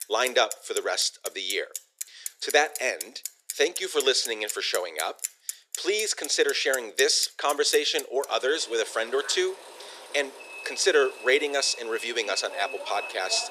lined up for the rest of the year. To that end, thank you for listening and for showing up. Please consider sharing this conversation or others with a friend or two, and consider rating us and reviewing us on Apple Podcasts